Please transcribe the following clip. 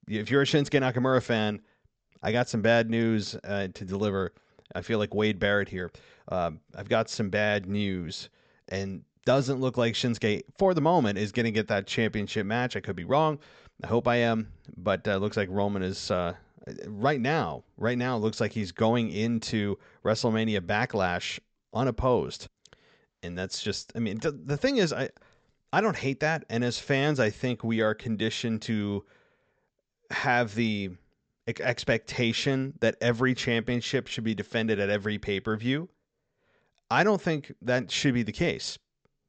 if you're a shinsuke nakamura fan i got some bad news uh, to deliver i feel like wade barrett here uh, i've got some bad news and doesn't look like shinsuke for the moment is going to get that championship match i could be wrong i hope i am but it uh, looks like roman is uh, right now right now it looks like he's going into wrestlemania backlash unopposed and that's just i mean th- the thing is I, I don't hate that and as fans i think we are conditioned to have the expectation that every championship should be defended at every pay per view. I don't think that should be the case.